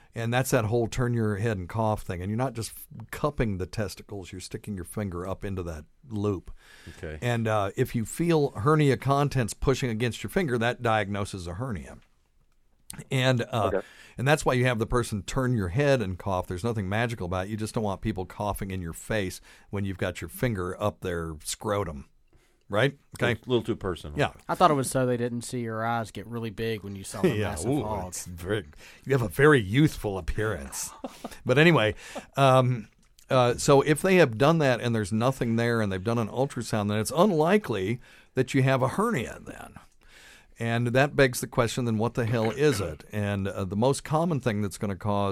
And that's that whole turn your head and cough thing. And you're not just cupping the testicles, you're sticking your finger up into that loop. Okay. And uh, if you feel hernia contents pushing against your finger, that diagnoses a hernia. And, uh, okay. and that's why you have the person turn your head and cough. There's nothing magical about it. You just don't want people coughing in your face when you've got your finger up their scrotum. Right? Okay. A little too personal. Yeah. I thought it was so they didn't see your eyes get really big when you saw the yeah. massive Ooh, very, You have a very youthful appearance. but anyway, um, uh, so if they have done that and there's nothing there and they've done an ultrasound, then it's unlikely that you have a hernia then. And that begs the question then what the hell is it? And uh, the most common thing that's going to